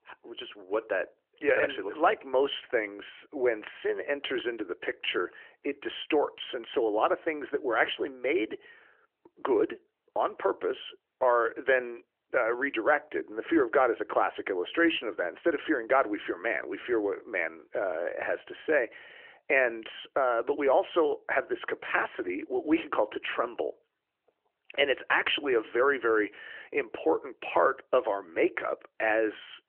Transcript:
just what that, yeah, that actually looks like. like most things when sin enters into the picture it distorts and so a lot of things that were actually made good on purpose are then uh, redirected and the fear of god is a classic illustration of that instead of fearing god we fear man we fear what man uh, has to say and uh, but we also have this capacity what we could call to tremble and it's actually a very very important part of our makeup as